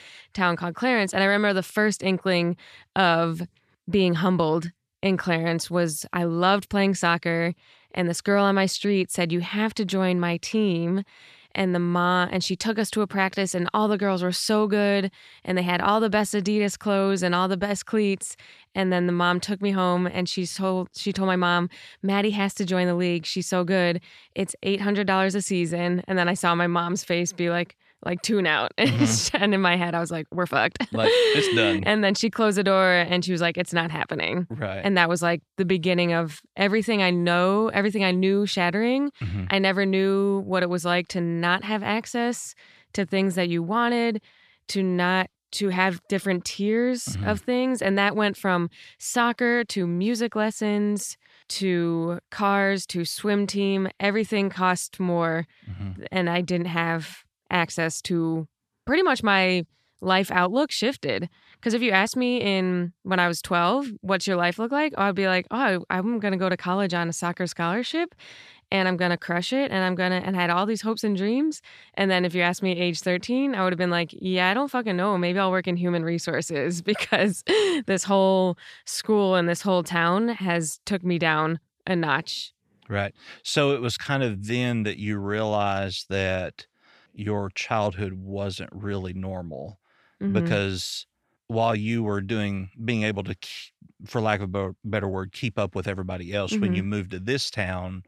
town called clarence and i remember the first inkling of being humbled in clarence was i loved playing soccer and this girl on my street said you have to join my team and the mom and she took us to a practice and all the girls were so good and they had all the best adidas clothes and all the best cleats and then the mom took me home and she told she told my mom maddie has to join the league she's so good it's $800 a season and then i saw my mom's face be like like tune out. Mm-hmm. and in my head I was like, We're fucked. Like, it's done. And then she closed the door and she was like, It's not happening. Right. And that was like the beginning of everything I know, everything I knew shattering. Mm-hmm. I never knew what it was like to not have access to things that you wanted, to not to have different tiers mm-hmm. of things. And that went from soccer to music lessons to cars to swim team. Everything cost more mm-hmm. and I didn't have Access to pretty much my life outlook shifted because if you asked me in when I was twelve, what's your life look like? I'd be like, oh, I, I'm gonna go to college on a soccer scholarship, and I'm gonna crush it, and I'm gonna and I had all these hopes and dreams. And then if you asked me at age thirteen, I would have been like, yeah, I don't fucking know. Maybe I'll work in human resources because this whole school and this whole town has took me down a notch. Right. So it was kind of then that you realized that your childhood wasn't really normal mm-hmm. because while you were doing being able to keep, for lack of a better word keep up with everybody else mm-hmm. when you moved to this town